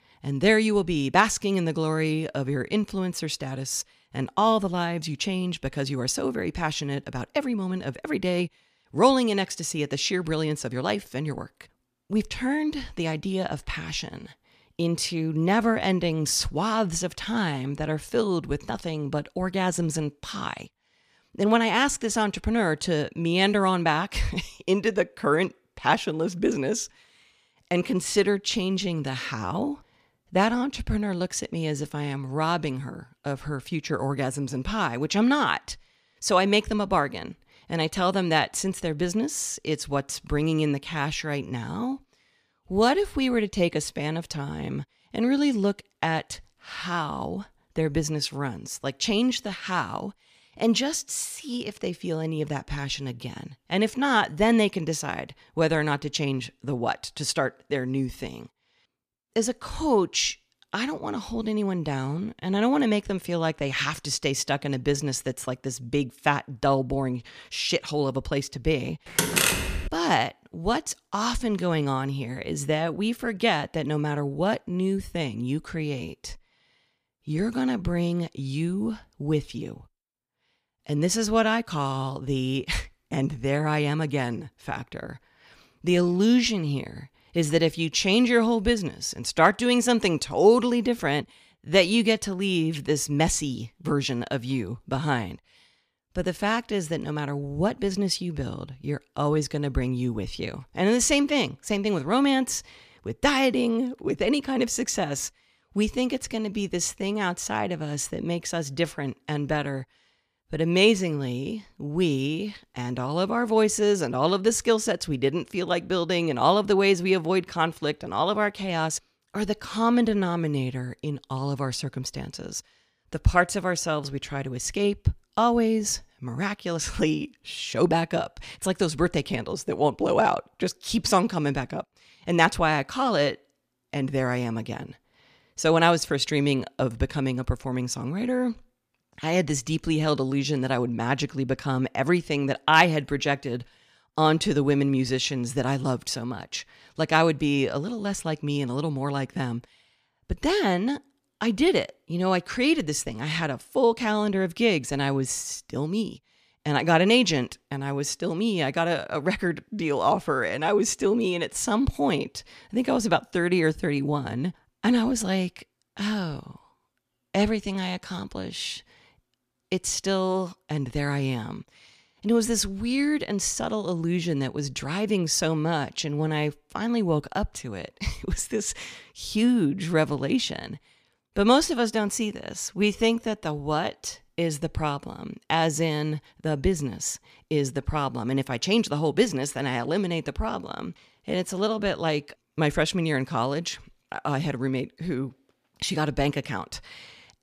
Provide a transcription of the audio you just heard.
and there you will be basking in the glory of your influencer status and all the lives you change because you are so very passionate about every moment of every day, rolling in ecstasy at the sheer brilliance of your life and your work. We've turned the idea of passion into never-ending swathes of time that are filled with nothing but orgasms and pie. And when I ask this entrepreneur to meander on back into the current passionless business and consider changing the how, that entrepreneur looks at me as if I am robbing her of her future orgasms and pie, which I'm not. So I make them a bargain. and I tell them that since their business, it's what's bringing in the cash right now, what if we were to take a span of time and really look at how their business runs? Like change the how? And just see if they feel any of that passion again. And if not, then they can decide whether or not to change the what to start their new thing. As a coach, I don't wanna hold anyone down and I don't wanna make them feel like they have to stay stuck in a business that's like this big, fat, dull, boring shithole of a place to be. But what's often going on here is that we forget that no matter what new thing you create, you're gonna bring you with you. And this is what I call the, and there I am again factor. The illusion here is that if you change your whole business and start doing something totally different, that you get to leave this messy version of you behind. But the fact is that no matter what business you build, you're always gonna bring you with you. And the same thing, same thing with romance, with dieting, with any kind of success. We think it's gonna be this thing outside of us that makes us different and better. But amazingly, we and all of our voices and all of the skill sets we didn't feel like building and all of the ways we avoid conflict and all of our chaos are the common denominator in all of our circumstances. The parts of ourselves we try to escape always miraculously show back up. It's like those birthday candles that won't blow out, just keeps on coming back up. And that's why I call it, and there I am again. So when I was first dreaming of becoming a performing songwriter, I had this deeply held illusion that I would magically become everything that I had projected onto the women musicians that I loved so much. Like I would be a little less like me and a little more like them. But then I did it. You know, I created this thing. I had a full calendar of gigs and I was still me. And I got an agent and I was still me. I got a, a record deal offer and I was still me. And at some point, I think I was about 30 or 31. And I was like, oh, everything I accomplish it's still and there i am and it was this weird and subtle illusion that was driving so much and when i finally woke up to it it was this huge revelation but most of us don't see this we think that the what is the problem as in the business is the problem and if i change the whole business then i eliminate the problem and it's a little bit like my freshman year in college i had a roommate who she got a bank account